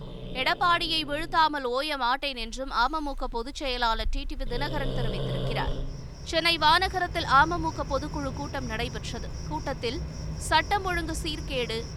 எடப்பாடியை வீழ்த்தாமல் ஓய மாட்டேன் என்றும் அமமுக பொதுச் செயலாளர் டி டி வி தினகரன் தெரிவித்திருக்கிறார் சென்னை வானகரத்தில் அமமுக பொதுக்குழு கூட்டம் நடைபெற்றது கூட்டத்தில் சட்டம் ஒழுங்கு சீர்கேடு